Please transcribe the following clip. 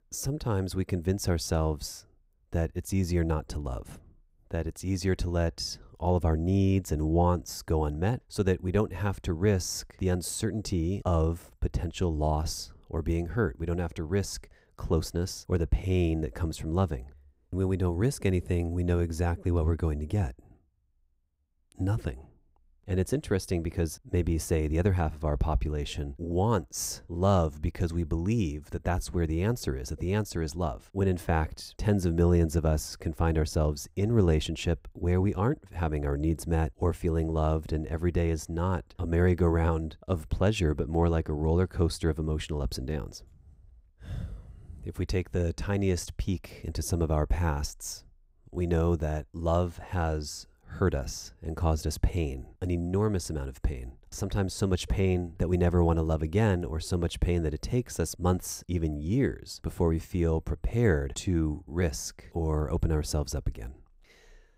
Sometimes we convince ourselves that it's easier not to love, that it's easier to let all of our needs and wants go unmet so that we don't have to risk the uncertainty of potential loss or being hurt. We don't have to risk closeness or the pain that comes from loving. And when we don't risk anything, we know exactly what we're going to get. Nothing and it's interesting because maybe say the other half of our population wants love because we believe that that's where the answer is that the answer is love when in fact tens of millions of us can find ourselves in relationship where we aren't having our needs met or feeling loved and every day is not a merry-go-round of pleasure but more like a roller coaster of emotional ups and downs if we take the tiniest peek into some of our pasts we know that love has Hurt us and caused us pain, an enormous amount of pain. Sometimes so much pain that we never want to love again, or so much pain that it takes us months, even years, before we feel prepared to risk or open ourselves up again.